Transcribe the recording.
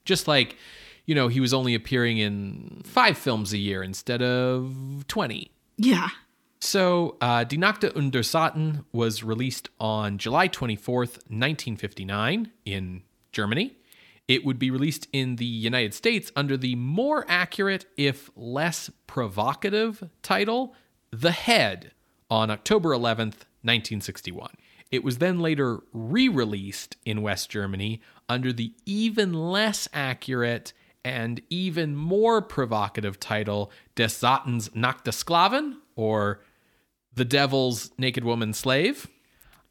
just like. You know, he was only appearing in five films a year instead of 20. Yeah. So uh, Die Nacht der Undersaten was released on July 24th, 1959 in Germany. It would be released in the United States under the more accurate, if less provocative title, The Head, on October 11th, 1961. It was then later re-released in West Germany under the even less accurate... And even more provocative title, Des Zottens Sklaven, or the Devil's Naked Woman Slave.